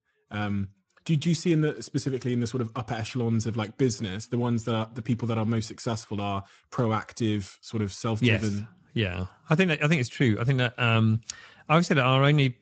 do you see in the specifically in the sort of upper echelons of like business the ones that are, the people that are most successful are proactive sort of self driven yes. yeah i think that, I think it's true I think that um, I said that our only